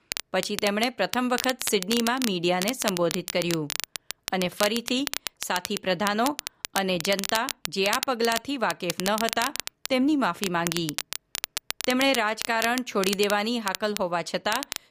પછી તેમણે પ્રથમ વખત સિડનીમાં મીડિયાને સંબોધિત કર્યું અને ફરીથી સાથી પ્રધાનો અને જનતા જે આ પગલાંથી વાકેફ ન હતા તેમની માફી માંગી તેમણે રાજકારણ છોડી દેવાની હાકલ હોવા છતાં